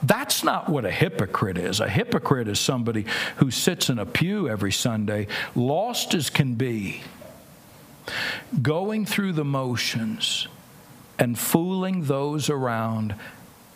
That's not what a hypocrite is. A hypocrite is somebody who sits in a pew every Sunday, lost as can be. Going through the motions and fooling those around